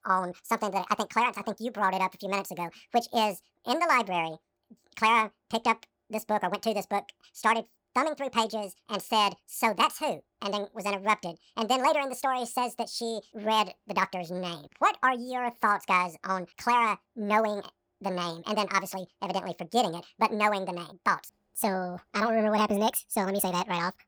on something that I think, Clarence, I think you brought it up a few minutes ago, which is in the library, Clara picked up. This book, or went to this book, started thumbing through pages and said, So that's who, and then was interrupted. And then later in the story, says that she read the doctor's name. What are your thoughts, guys, on Clara knowing the name and then obviously evidently forgetting it, but knowing the name? Thoughts? So. I don't remember what happens next, so let me say that right off.